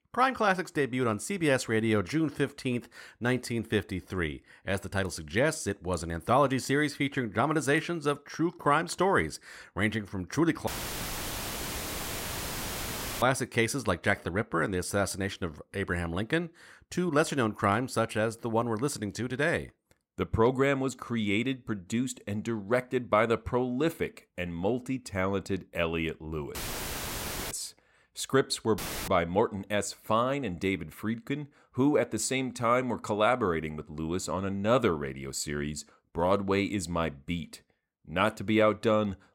Crime classics debuted on CBS Radio June 15, 1953. As the title suggests, it was an anthology series featuring dramatizations of true crime stories, ranging from truly classic cases like Jack the Ripper and the assassination of Abraham Lincoln to lesser known crimes such as the one we're listening to today. The program was created, produced, and directed by the prolific and multi talented Elliot Lewis. Scripts were by Morton S. Fine and David Friedkin, who at the same time were collaborating with Lewis on another radio series, Broadway Is My Beat. Not to be outdone,